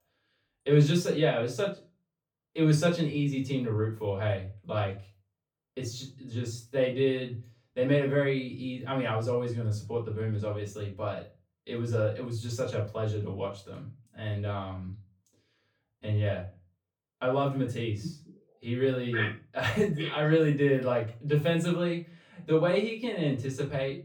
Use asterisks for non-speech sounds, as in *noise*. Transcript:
it was just yeah it was such it was such an easy team to root for hey like it's just they did they made it very easy i mean i was always going to support the boomers obviously but it was a it was just such a pleasure to watch them and um and yeah i loved matisse he really *laughs* I, I really did like defensively the way he can anticipate